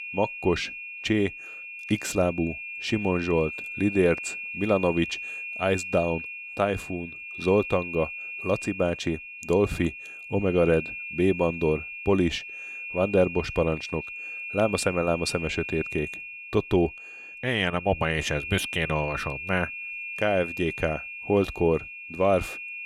Makkos, Csé, Xlábú, Simon Zsolt, Lidérc, Milanovic, Ice Down, Typhoon, Zoltanga, Laci Bácsi, Dolfi, Omega Red, B Bandor, Polis, Vanderbos Parancsnok, Láma Lámaszeme, láma szeme, sötétkék. Totó. Eljön a baba és ez büszkén olvasom, ne? KFGK, Holdkor, Dwarf,